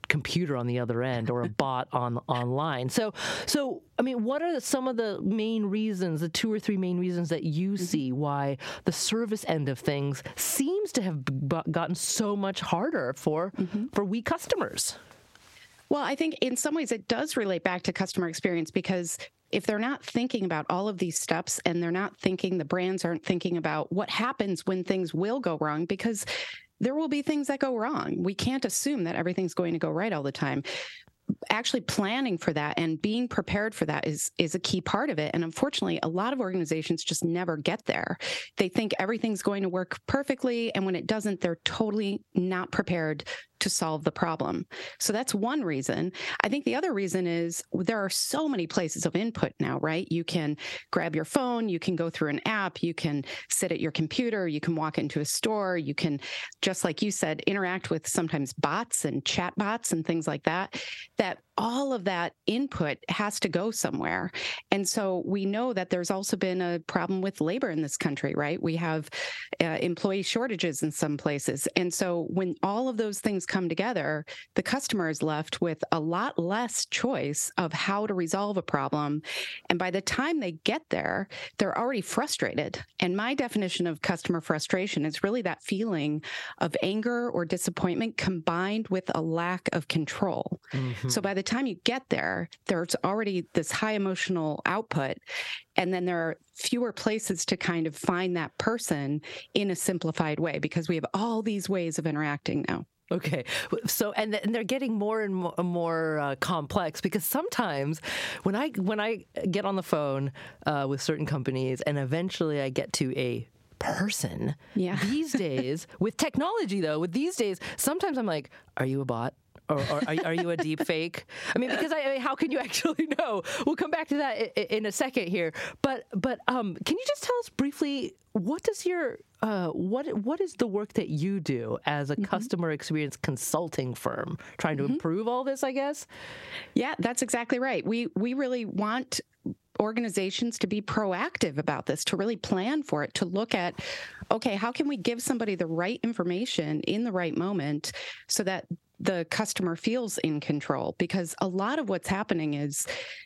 computer on the other end or a bot on, online. So, so I mean, what are some of the main reasons? The two or three main reasons that you mm-hmm. see why the service end of things seems to have b- gotten so much harder for mm-hmm. for we customers. Well, I think in some ways it does relate back to customer experience because if they're not thinking about all of these steps and they're not thinking, the brands aren't thinking about what happens when things will go wrong because there will be things that go wrong. We can't assume that everything's going to go right all the time. Actually, planning for that and being prepared for that is, is a key part of it. And unfortunately, a lot of organizations just never get there. They think everything's going to work perfectly. And when it doesn't, they're totally not prepared to solve the problem so that's one reason i think the other reason is there are so many places of input now right you can grab your phone you can go through an app you can sit at your computer you can walk into a store you can just like you said interact with sometimes bots and chat bots and things like that that all of that input has to go somewhere and so we know that there's also been a problem with labor in this country right we have uh, employee shortages in some places. And so, when all of those things come together, the customer is left with a lot less choice of how to resolve a problem. And by the time they get there, they're already frustrated. And my definition of customer frustration is really that feeling of anger or disappointment combined with a lack of control. Mm-hmm. So, by the time you get there, there's already this high emotional output. And then there are, fewer places to kind of find that person in a simplified way because we have all these ways of interacting now okay so and, and they're getting more and more, more uh, complex because sometimes when i when i get on the phone uh, with certain companies and eventually i get to a person yeah these days with technology though with these days sometimes i'm like are you a bot or, or are, are you a deep fake i mean because i, I mean, how can you actually know we'll come back to that in, in a second here but but um can you just tell us briefly what does your uh what what is the work that you do as a mm-hmm. customer experience consulting firm trying to mm-hmm. improve all this i guess yeah that's exactly right we we really want organizations to be proactive about this to really plan for it to look at okay how can we give somebody the right information in the right moment so that the customer feels in control because a lot of what's happening is,